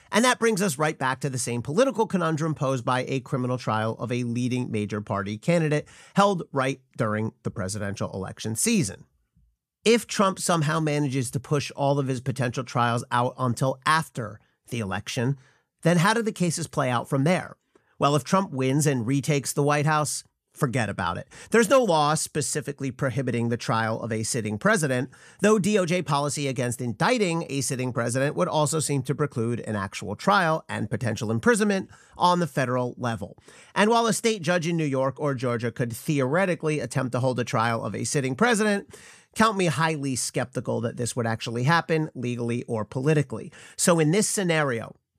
And that brings us right back to the same political conundrum posed by a criminal trial of a leading major party candidate held right during the presidential election season. If Trump somehow manages to push all of his potential trials out until after the election, then how do the cases play out from there? Well, if Trump wins and retakes the White House, forget about it. There's no law specifically prohibiting the trial of a sitting president, though DOJ policy against indicting a sitting president would also seem to preclude an actual trial and potential imprisonment on the federal level. And while a state judge in New York or Georgia could theoretically attempt to hold a trial of a sitting president, Count me highly skeptical that this would actually happen legally or politically. So in this scenario,